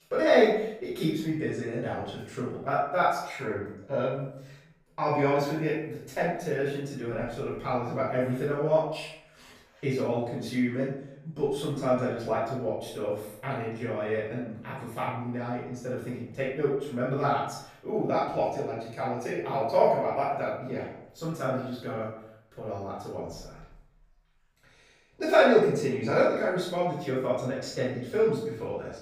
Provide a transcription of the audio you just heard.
But hey, it keeps me busy and out of trouble. That, that's true. Um, I'll be honest with you, the temptation to do an episode of Palace about everything I watch is all consuming but sometimes i just like to watch stuff and enjoy it and have a family night instead of thinking take notes remember that oh that plot illogicality i'll talk about that yeah sometimes you just gotta put all that to one side nathaniel continues i don't think i responded to your thoughts on extended films before this